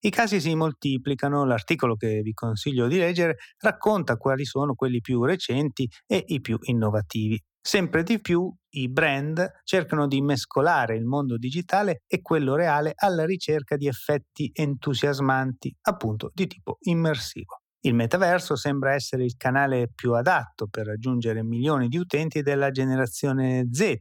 I casi si moltiplicano, l'articolo che vi consiglio di leggere racconta quali sono quelli più recenti e i più innovativi. Sempre di più i brand cercano di mescolare il mondo digitale e quello reale alla ricerca di effetti entusiasmanti, appunto di tipo immersivo. Il metaverso sembra essere il canale più adatto per raggiungere milioni di utenti della generazione Z